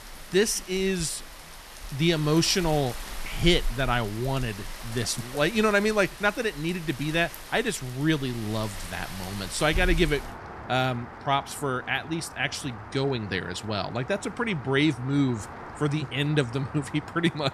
this is the emotional hit that I wanted. This like, you know what I mean? Like, not that it needed to be that. I just really loved that moment, so I got to give it, um, props for at least actually going there as well. Like, that's a pretty brave move for the end of the movie, pretty